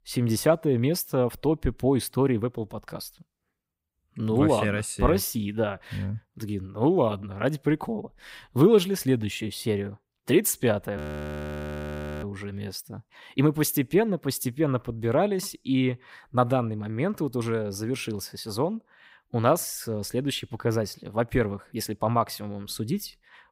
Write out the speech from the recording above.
70-е место в топе по истории в Apple подкаста. Ну Во ладно, по России. России, да. Yeah. Такие, ну ладно, ради прикола. Выложили следующую серию, 35-е уже место. И мы постепенно, постепенно подбирались, и на данный момент вот уже завершился сезон, у нас следующие показатели. Во-первых, если по максимумам судить,